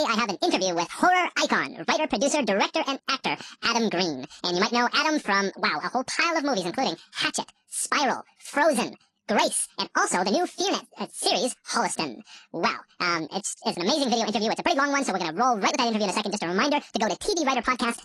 I have an interview with horror icon, writer, producer, director, and actor, Adam Green. And you might know Adam from, wow, a whole pile of movies, including Hatchet, Spiral, Frozen, Grace, and also the new FearNet a series, Holliston. Wow. Um, it's, it's an amazing video interview. It's a pretty long one. So we're going to roll right with that interview in a second. Just a reminder to go to